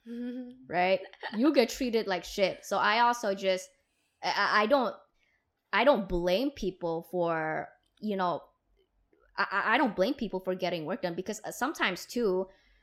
right? You get treated like shit. So I also just, I I don't, I don't blame people for you know, I, I don't blame people for getting work done because sometimes too.